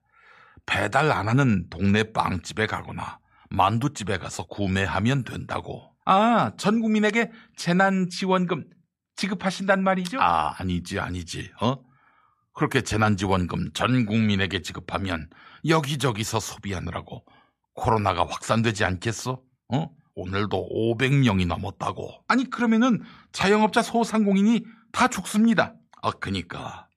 배달 안 하는 동네 빵집에 가거나 만두집에 가서 구매하면 된다고. 아, 전 국민에게 재난지원금 지급하신단 말이죠? 아, 아니지, 아니지, 어? 그렇게 재난지원금 전 국민에게 지급하면 여기저기서 소비하느라고. 코로나가 확산되지 않겠어? 어? 오늘도 500명이 넘었다고. 아니, 그러면은 자영업자 소상공인이 다 죽습니다. 아 그러니까